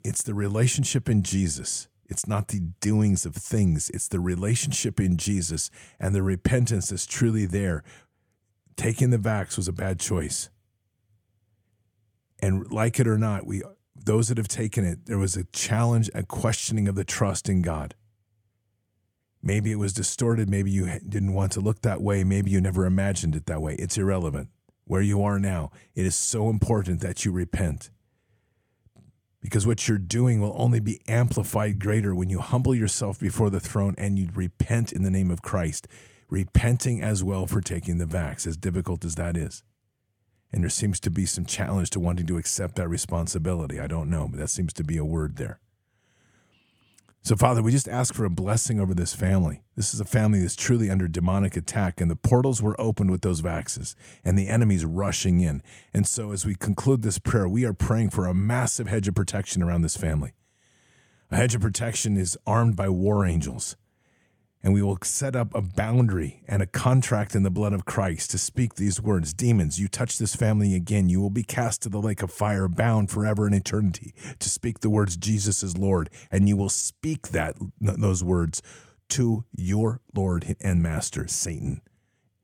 it's the relationship in Jesus. It's not the doings of things, it's the relationship in Jesus and the repentance is truly there. Taking the vax was a bad choice. And like it or not, we those that have taken it, there was a challenge, a questioning of the trust in God. Maybe it was distorted. Maybe you didn't want to look that way. Maybe you never imagined it that way. It's irrelevant. Where you are now, it is so important that you repent. Because what you're doing will only be amplified greater when you humble yourself before the throne and you repent in the name of Christ, repenting as well for taking the vax, as difficult as that is and there seems to be some challenge to wanting to accept that responsibility i don't know but that seems to be a word there so father we just ask for a blessing over this family this is a family that's truly under demonic attack and the portals were opened with those vaxes and the enemies rushing in and so as we conclude this prayer we are praying for a massive hedge of protection around this family a hedge of protection is armed by war angels and we will set up a boundary and a contract in the blood of Christ to speak these words. Demons, you touch this family again. You will be cast to the lake of fire, bound forever in eternity to speak the words Jesus is Lord. And you will speak that, those words to your Lord and Master, Satan,